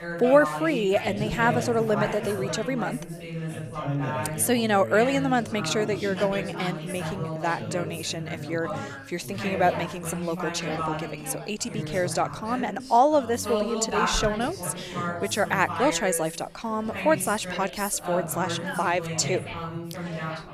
for free. And they have a sort of limit that they reach every month. So, you know, early in the month, make sure that you're going and making that donation if you're if you're thinking about making some local charitable giving. So atbcares.com and all of this will be in today's show notes, which are at girltrieslife.com forward slash podcast forward slash five two.